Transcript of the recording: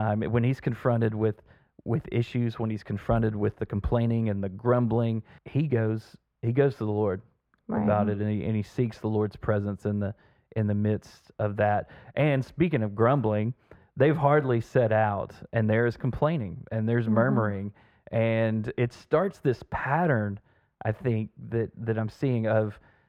when he's confronted with with issues, when he's confronted with the complaining and the grumbling, he goes he goes to the Lord right. about it, and he, and he seeks the Lord's presence in the in the midst of that. And speaking of grumbling, they've hardly set out, and there is complaining, and there's mm-hmm. murmuring, and it starts this pattern. I think that that I'm seeing of